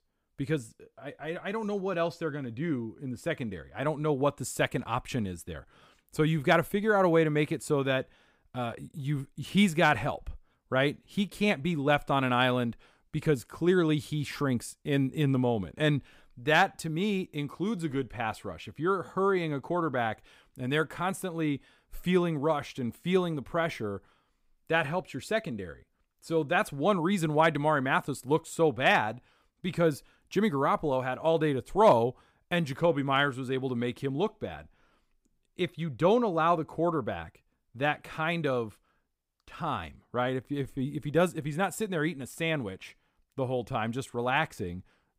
because I, I I don't know what else they're gonna do in the secondary. I don't know what the second option is there. So you've got to figure out a way to make it so that uh you he's got help, right? He can't be left on an island because clearly he shrinks in in the moment and. That to me includes a good pass rush. If you're hurrying a quarterback and they're constantly feeling rushed and feeling the pressure, that helps your secondary. So that's one reason why Damari Mathis looks so bad because Jimmy Garoppolo had all day to throw and Jacoby Myers was able to make him look bad. If you don't allow the quarterback that kind of time, right? If, if, he, if, he does, if he's not sitting there eating a sandwich the whole time, just relaxing